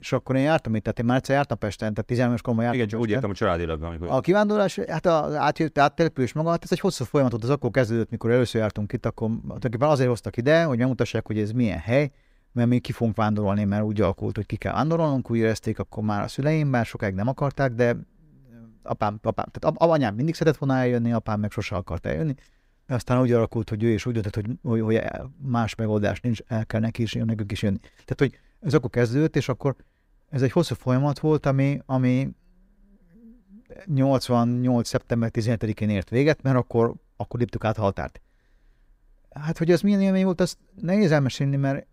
És akkor én jártam itt, tehát én már egyszer jártam Pesten, tehát 10 éves koromban jártam. Igen, pesten. csak úgy értem, hogy amikor... A kivándorlás, hát a áttelepülés maga, hát ez egy hosszú folyamat volt, az akkor kezdődött, mikor először jártunk itt, akkor tulajdonképpen azért hoztak ide, hogy megmutassák, hogy ez milyen hely, mert mi ki fogunk vándorolni, mert úgy alakult, hogy ki kell vándorolnunk, úgy érezték akkor már a szüleim, már sokáig nem akarták, de apám, apám tehát a, a anyám mindig szeretett volna eljönni, apám meg sose akart eljönni. De aztán úgy alakult, hogy ő is úgy döntött, hogy, hogy, más megoldást nincs, el kell neki is, nekünk is jönni. Tehát, hogy ez akkor kezdődött, és akkor ez egy hosszú folyamat volt, ami, ami 88. szeptember 17-én ért véget, mert akkor, akkor léptük át a határt. Hát, hogy az milyen élmény volt, azt nehéz elmesélni, mert